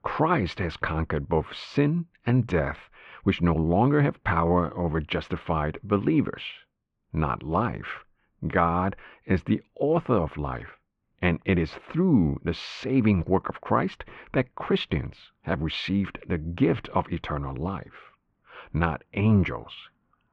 Christ has conquered both sin and death, which no longer have power over justified believers. Not life. God is the author of life, and it is through the saving work of Christ that Christians have received the gift of eternal life. Not angels.